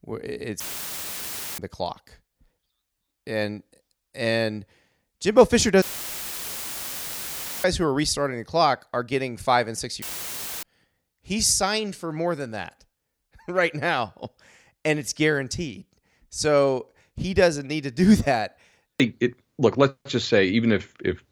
it's the clock. And and Jimbo Fisher doesn't guys who are restarting the clock are getting five and six year He's signed for more than that right now, and it's guaranteed. So he doesn't need to do that. It, it, look, let's just say, even if if